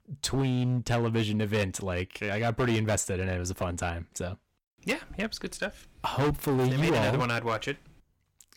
tween television event, like I got pretty invested and in it. it was a fun time. So yeah, yeah, it's good stuff. Hopefully, if they made you all, another one. I'd watch it.